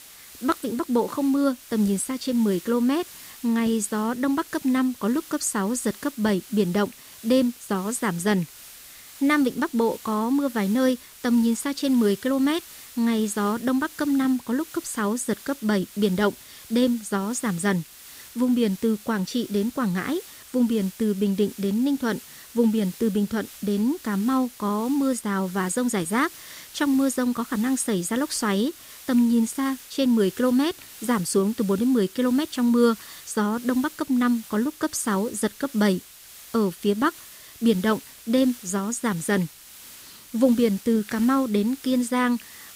Bắc Vĩnh Bắc Bộ không mưa, tầm nhìn xa trên 10 km. Ngày gió Đông Bắc cấp 5, có lúc cấp 6, giật cấp 7, biển động. Đêm, gió giảm dần, Nam Vịnh Bắc Bộ có mưa vài nơi, tầm nhìn xa trên 10 km. Ngày gió Đông Bắc cấp 5 có lúc cấp 6, giật cấp 7, biển động. Đêm gió giảm dần. Vùng biển từ Quảng Trị đến Quảng Ngãi, vùng biển từ Bình Định đến Ninh Thuận, vùng biển từ Bình Thuận đến Cà Mau có mưa rào và rông rải rác. Trong mưa rông có khả năng xảy ra lốc xoáy, tầm nhìn xa trên 10 km, giảm xuống từ 4 đến 10 km trong mưa, gió Đông Bắc cấp 5 có lúc cấp 6, giật cấp 7, ở phía Bắc, biển động, đêm gió giảm dần. Vùng biển từ Cà Mau đến Kiên Giang,